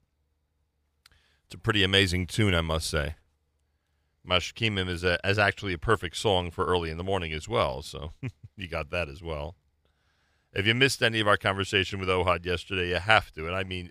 a pretty amazing tune, I must say. Mashkimim is, is actually a perfect song for early in the morning as well. So you got that as well. If you missed any of our conversation with Ohad yesterday, you have to. And I mean,